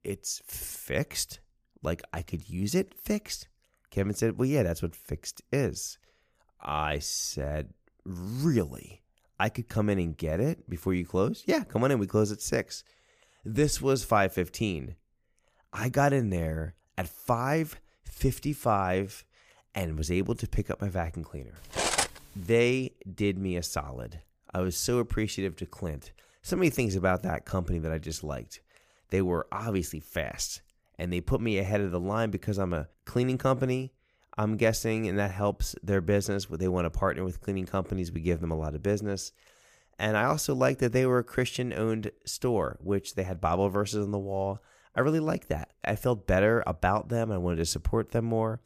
it's fixed like i could use it fixed kevin said well yeah that's what fixed is i said really i could come in and get it before you close yeah come on in we close at six this was 515 i got in there at 555 and was able to pick up my vacuum cleaner. They did me a solid. I was so appreciative to Clint. So many things about that company that I just liked. They were obviously fast. And they put me ahead of the line because I'm a cleaning company, I'm guessing, and that helps their business. When they want to partner with cleaning companies. We give them a lot of business. And I also liked that they were a Christian-owned store, which they had Bible verses on the wall. I really liked that. I felt better about them. I wanted to support them more.